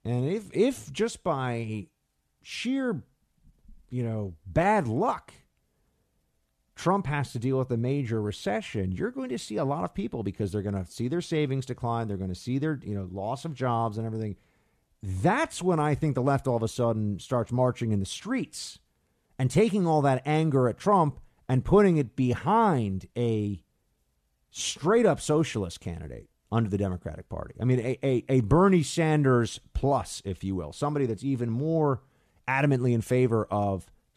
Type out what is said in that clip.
and if if just by sheer you know bad luck Trump has to deal with a major recession. You're going to see a lot of people because they're going to see their savings decline, they're going to see their, you know, loss of jobs and everything. That's when I think the left all of a sudden starts marching in the streets and taking all that anger at Trump and putting it behind a straight up socialist candidate under the Democratic Party. I mean a a, a Bernie Sanders plus, if you will. Somebody that's even more adamantly in favor of